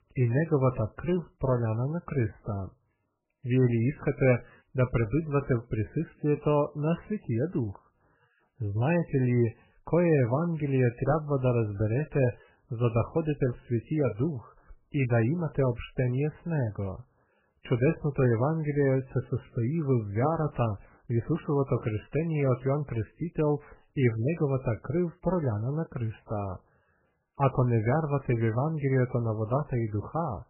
и Неговата крив проляна на Криста. Да пребидвате в присъствието на Святия Дух. кое Евангелие треба да разберете за да ходите во Светиот Дух и да имате обштеније с него? Чудесното Евангелие се состои во вјарата во Исусовото крештение од јон Крестител и во неговата крив проляна на Крста. Ако не вјарвате во Евангелието на водата и духа,